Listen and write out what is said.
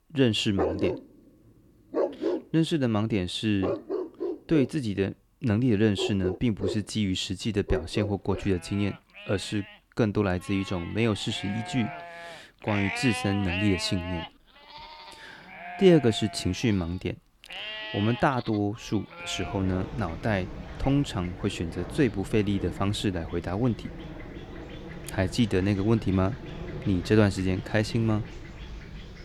认识盲点，认识的盲点是对自己的能力的认识呢，并不是基于实际的表现或过去的经验，而是更多来自于一种没有事实依据。关于自身能力的信念。第二个是情绪盲点。我们大多数的时候呢，脑袋通常会选择最不费力的方式来回答问题。还记得那个问题吗？你这段时间开心吗